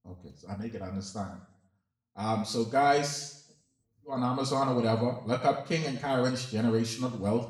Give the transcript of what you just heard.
Okay, so I they can understand it. Um so guys, go on Amazon or whatever, look up King and Karen's Generational wealth